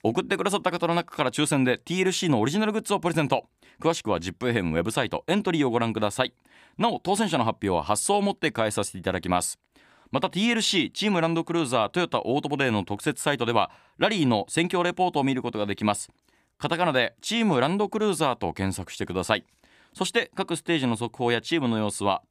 送ってくださった方の中から抽選で TLC のオリジナルグッズをプレゼント詳しくは z i p p m ウェブサイトエントリーをご覧くださいなお当選者の発表は発送をもって返させていただきますまた TLC チームランドクルーザートヨタオートボデーの特設サイトではラリーの選挙レポートを見ることができますカタカナで「チームランドクルーザー」と検索してくださいそして各ステージの速報やチームの様子は